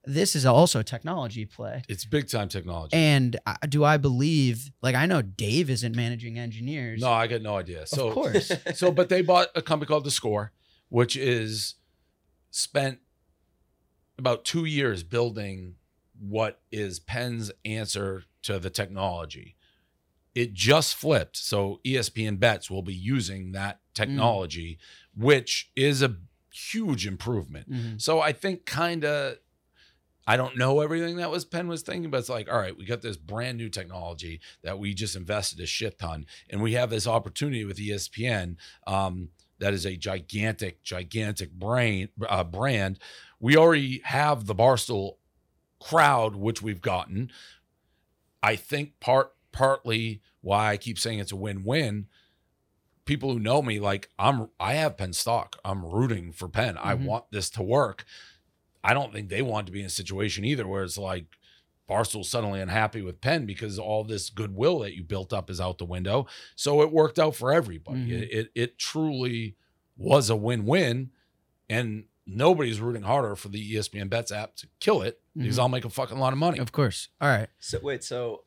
this is also a technology play? It's big time technology. And do I believe, like, I know Dave isn't managing engineers. No, I got no idea. So, of course. so, but they bought a company called The Score, which is spent about two years building what is Penn's answer to the technology. It just flipped. So ESPN Bets will be using that technology mm-hmm. which is a huge improvement. Mm-hmm. So I think kind of I don't know everything that was Penn was thinking but it's like all right, we got this brand new technology that we just invested a shit ton and we have this opportunity with ESPN um that is a gigantic gigantic brain uh, brand. We already have the Barstool crowd which we've gotten I think part partly why I keep saying it's a win-win, people who know me, like I'm I have Penn stock. I'm rooting for Penn. Mm-hmm. I want this to work. I don't think they want to be in a situation either where it's like Barcel suddenly unhappy with Penn because all this goodwill that you built up is out the window. So it worked out for everybody. Mm-hmm. It, it it truly was a win-win. And nobody's rooting harder for the ESPN bets app to kill it. Mm-hmm. Because I'll make a fucking lot of money. Of course. All right. So, wait. So, uh